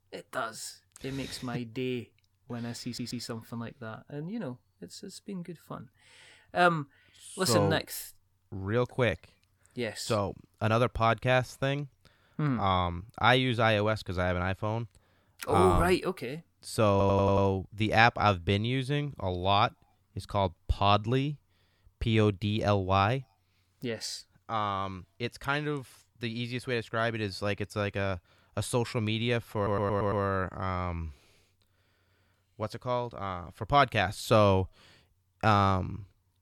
It does. It makes my day when I see something like that. And you know, it's it's been good fun. Um, so, listen next. Real quick. Yes. So another podcast thing. Hmm. Um, I use iOS because I have an iPhone oh um, right okay so the app i've been using a lot is called podly podly yes um it's kind of the easiest way to describe it is like it's like a, a social media for um what's it called uh for podcasts so um